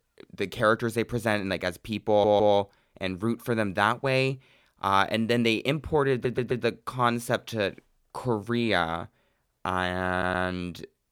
the characters they present and like as people and root for them that way. Uh, and then they imported the concept to Korea, and